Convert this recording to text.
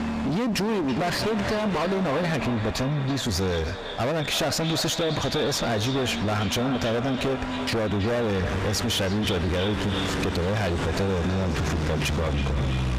یه جوری بود من خیلی دیدم با این آقای هکینگ باتم میسوزه اولا که شخصا دوستش دارم به خاطر اسم عجیبش و همچنان معتقدم که جادوگر اسم شبیه این جادوگرای تو های هری پاتر نمیدونم تو فوتبال چیکار میکنه